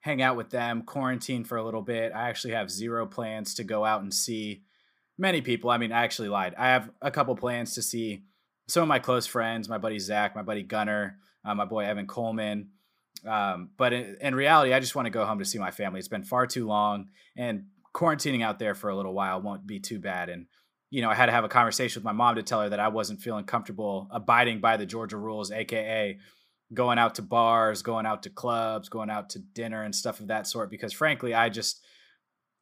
hang out with them, quarantine for a little bit. I actually have zero plans to go out and see many people. I mean, I actually lied. I have a couple plans to see some of my close friends, my buddy Zach, my buddy Gunner, uh, my boy Evan Coleman. Um, but in, in reality, I just want to go home to see my family. It's been far too long, and quarantining out there for a little while won't be too bad. And you know, I had to have a conversation with my mom to tell her that I wasn't feeling comfortable abiding by the Georgia rules, aka. Going out to bars, going out to clubs, going out to dinner and stuff of that sort. Because frankly, I just